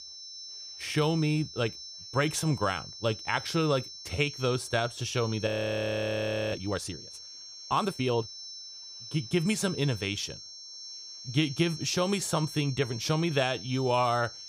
show me like break some ground like actually like take those steps to show me that you are serious on the field g- give me some innovation g- give show me something different show me that you are